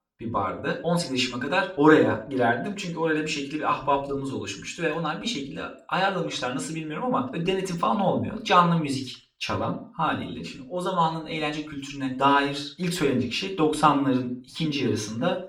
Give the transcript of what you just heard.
bir bardı. 18 yaşıma kadar oraya girerdim. Çünkü orayla bir şekilde bir ahbaplığımız oluşmuştu. Ve onlar bir şekilde ayarlamışlar nasıl bilmiyorum ama denetim falan olmuyor. Canlı müzik Çalan haliyle. Şimdi o zamanın eğlence kültürüne dair ilk söylenecek şey 90'ların ikinci yarısında